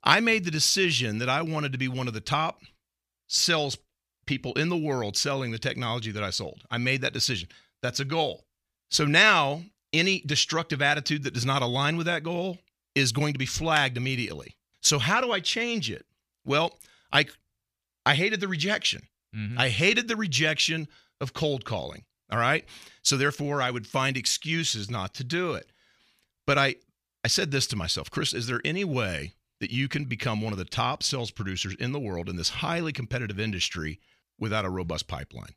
i made the decision that i wanted to be one of the top sales people in the world selling the technology that i sold i made that decision that's a goal so now any destructive attitude that does not align with that goal is going to be flagged immediately. So how do I change it? Well, I I hated the rejection. Mm-hmm. I hated the rejection of cold calling, all right? So therefore I would find excuses not to do it. But I I said this to myself, Chris, is there any way that you can become one of the top sales producers in the world in this highly competitive industry without a robust